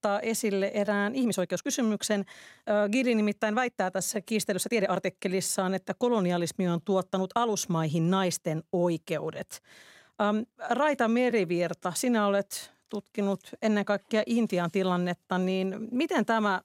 esille erään ihmisoikeuskysymyksen. Giri nimittäin väittää tässä kiistelyssä tiedeartikkelissaan, että kolonialismi on tuottanut alusmaihin naisten oikeudet. Raita Merivirta, sinä olet tutkinut ennen kaikkea Intian tilannetta, niin miten tämä